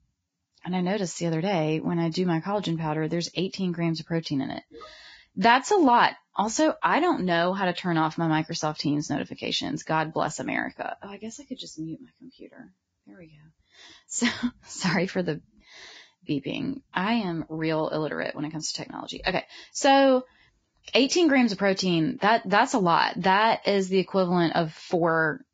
And I noticed the other day when I do my collagen powder, there's 18 grams of protein in it. That's a lot. Also, I don't know how to turn off my Microsoft Teams notifications. God bless America. Oh, I guess I could just mute my computer. There we go. So sorry for the beeping. I am real illiterate when it comes to technology. Okay, so eighteen grams of protein. That that's a lot. That is the equivalent of four